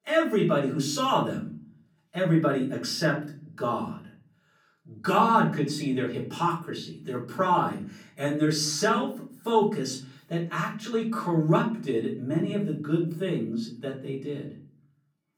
everybody who saw them, everybody except God. God could see their hypocrisy, their pride, and their self focus that actually corrupted many of the good things that they did.